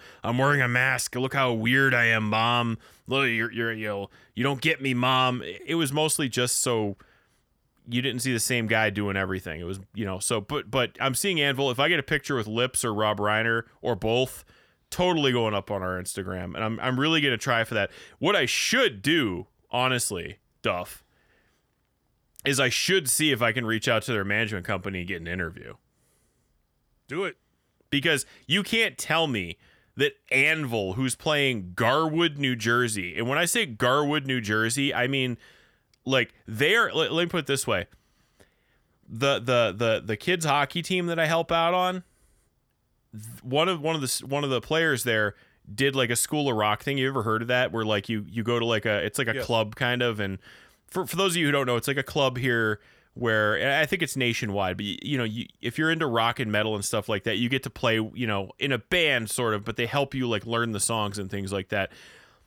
I'm wearing a mask. Look how weird I am, mom. Look, you're you're you, know, you don't get me, mom. It was mostly just so you didn't see the same guy doing everything. It was you know. So, but but I'm seeing Anvil. If I get a picture with Lips or Rob Reiner or both, totally going up on our Instagram. And I'm I'm really gonna try for that. What I should do, honestly, Duff. Is I should see if I can reach out to their management company and get an interview. Do it, because you can't tell me that Anvil, who's playing Garwood, New Jersey, and when I say Garwood, New Jersey, I mean like they are. Let, let me put it this way: the the the the kids' hockey team that I help out on. One of one of the one of the players there did like a school of rock thing. You ever heard of that? Where like you you go to like a it's like a yes. club kind of and. For, for those of you who don't know, it's like a club here where and I think it's nationwide. But you, you know, you, if you're into rock and metal and stuff like that, you get to play, you know, in a band sort of. But they help you like learn the songs and things like that.